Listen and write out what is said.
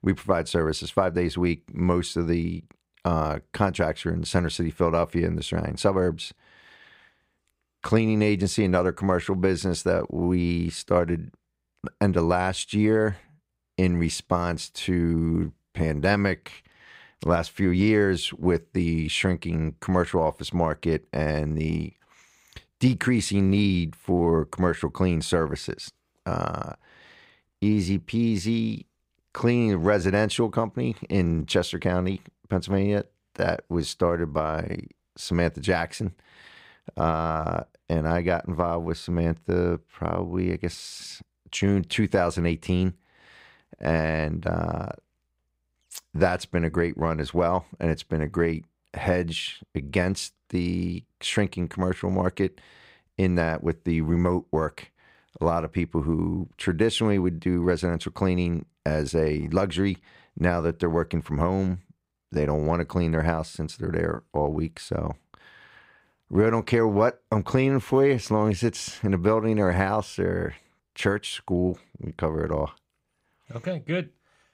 we provide services five days a week. Most of the uh, Contracts are in center city Philadelphia and the surrounding suburbs. Cleaning agency, another commercial business that we started end of last year in response to pandemic. The last few years with the shrinking commercial office market and the decreasing need for commercial clean services. Uh, easy peasy cleaning residential company in Chester County. Pennsylvania, that was started by Samantha Jackson. Uh, and I got involved with Samantha probably, I guess, June 2018. And uh, that's been a great run as well. And it's been a great hedge against the shrinking commercial market in that with the remote work, a lot of people who traditionally would do residential cleaning as a luxury now that they're working from home. They don't want to clean their house since they're there all week. So, really don't care what I'm cleaning for you, as long as it's in a building or a house or church, school, we cover it all. Okay, good.